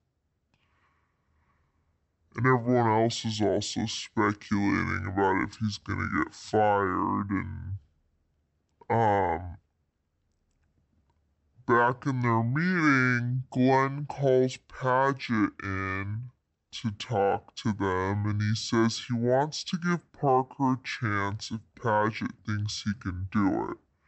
and everyone else is also speculating about if he's going to get fired and um back in their meeting, Glenn calls Paget in to talk to them and he says he wants to give Parker a chance if Paget thinks he can do it.